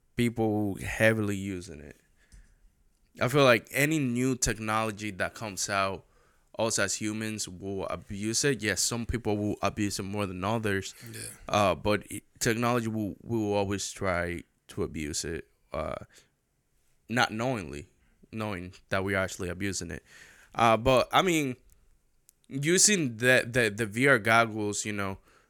people heavily using it. I feel like any new technology that comes out us as humans will abuse it yes some people will abuse it more than others yeah. uh, but technology will, will always try to abuse it uh, not knowingly knowing that we're actually abusing it uh, but i mean using the, the, the vr goggles you know